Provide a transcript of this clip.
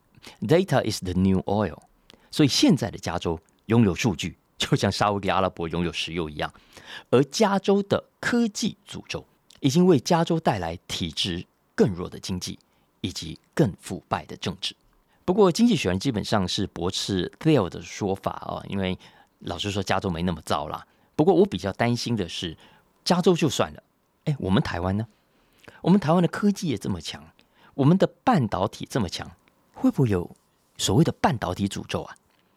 Data is the new oil，所以现在的加州拥有数据，就像沙特阿拉伯拥有石油一样。而加州的科技诅咒已经为加州带来体质更弱的经济以及更腐败的政治。不过，经济学人基本上是驳斥 Thiel 的说法啊，因为老实说，加州没那么糟啦。不过，我比较担心的是，加州就算了，哎，我们台湾呢？我们台湾的科技也这么强，我们的半导体这么强。会不会有所谓的半导体诅咒啊